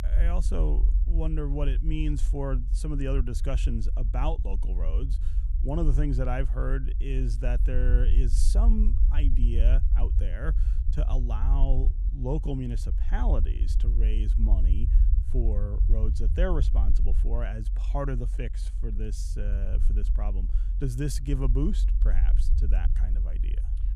I also wonder what it means for some of the other discussions about local roads. One of the things that I've heard is that there is some idea out there to allow local municipalities to raise money for roads that they're responsible for as part of the fix for this, uh, for this problem. Does this give a boost, perhaps, to that kind of idea?